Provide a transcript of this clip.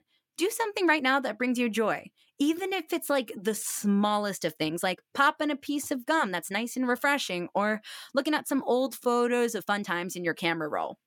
do something right now that brings you joy, even if it's like the smallest of things, like popping a piece of gum that's nice and refreshing, or looking at some old photos of fun times in your camera roll.